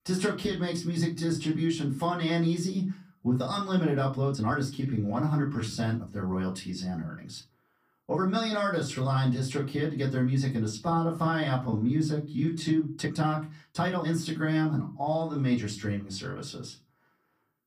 DistroKid makes music distribution fun and easy with unlimited uploads and artists keeping 100% of their royalties and earnings. Over a million artists rely on DistroKid to get their music into Spotify, Apple Music, YouTube, TikTok, Tidal, Instagram, and all the major streaming services.